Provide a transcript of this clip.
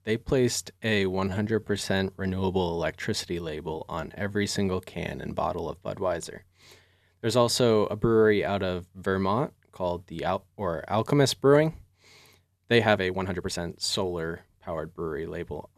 they placed a 100% renewable electricity label on every single can and bottle of Budweiser. There's also a brewery out of Vermont called the Al- or Alchemist Brewing. They have a 100% solar powered brewery label